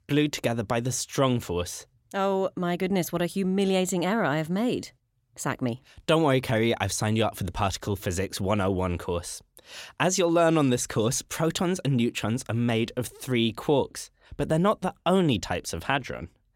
glued together by the strong force. Oh my goodness, what a humiliating error I have made. Sack me. Don't worry, Kerry, I've signed you up for the Particle Physics 101 course. As you'll learn on this course, protons and neutrons are made of three quarks, but they're not the only types of hadron.